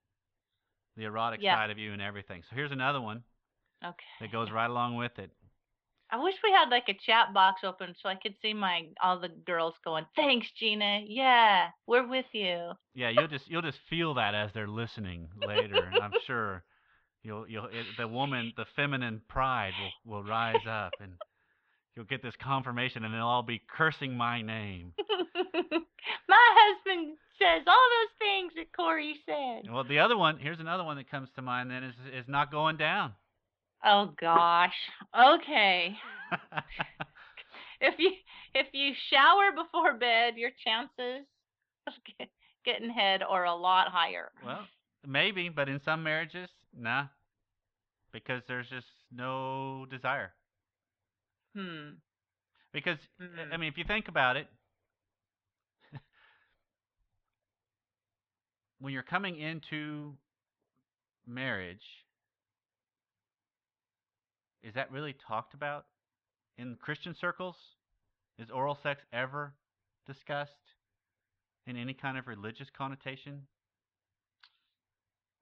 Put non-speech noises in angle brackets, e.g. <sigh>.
the erotic yep. side of you and everything so here's another one okay that goes right along with it i wish we had like a chat box open so i could see my all the girls going thanks gina yeah we're with you yeah you'll just you'll just feel that as they're listening later <laughs> and i'm sure you'll you'll it, the woman the feminine pride will, will rise up and <laughs> you'll get this confirmation and they will all be cursing my name <laughs> my husband says all those things that corey said well the other one here's another one that comes to mind then is is not going down oh gosh okay <laughs> if you if you shower before bed your chances of getting get head are a lot higher well maybe but in some marriages nah because there's just no desire hmm because mm-hmm. i mean if you think about it <laughs> when you're coming into marriage is that really talked about in Christian circles? Is oral sex ever discussed in any kind of religious connotation?